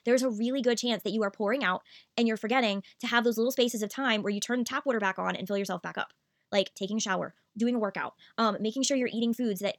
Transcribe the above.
there's a really good chance that you are pouring out and you're forgetting to have those little spaces of time where you turn tap water back on and fill yourself back up. Like taking a shower, doing a workout, um, making sure you're eating foods that